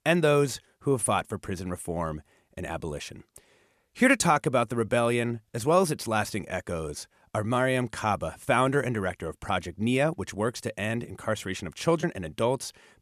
and those who have fought for prison reform and abolition. Here to talk about the rebellion, as well as its lasting echoes, are Mariam Kaba, founder and director of Project NIA, which works to end incarceration of children and adults